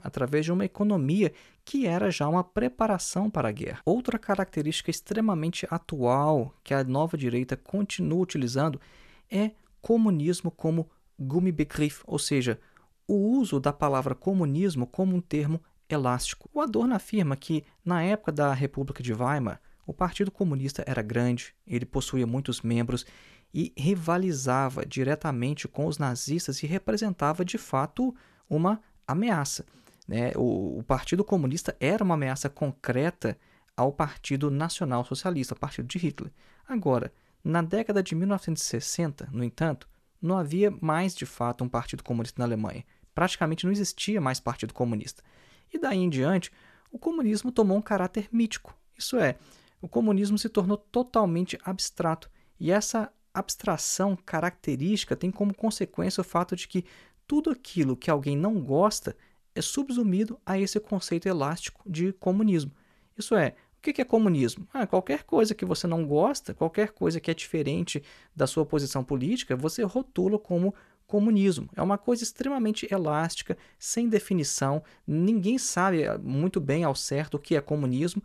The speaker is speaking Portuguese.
através de uma economia que era já uma preparação para a guerra. Outra característica extremamente atual que a nova direita continua utilizando é comunismo como gummibearif, ou seja, o uso da palavra comunismo como um termo elástico. O Adorno afirma que na época da República de Weimar o Partido Comunista era grande, ele possuía muitos membros e rivalizava diretamente com os nazistas e representava de fato uma ameaça. Né? O, o Partido Comunista era uma ameaça concreta ao Partido Nacional Socialista, ao Partido de Hitler. Agora, na década de 1960, no entanto, não havia mais de fato um Partido Comunista na Alemanha. Praticamente não existia mais Partido Comunista. E daí em diante, o comunismo tomou um caráter mítico. Isso é, o comunismo se tornou totalmente abstrato. E essa abstração característica tem como consequência o fato de que tudo aquilo que alguém não gosta é subsumido a esse conceito elástico de comunismo. Isso é, o que é comunismo? Ah, qualquer coisa que você não gosta, qualquer coisa que é diferente da sua posição política, você rotula como comunismo. É uma coisa extremamente elástica, sem definição, ninguém sabe muito bem ao certo o que é comunismo,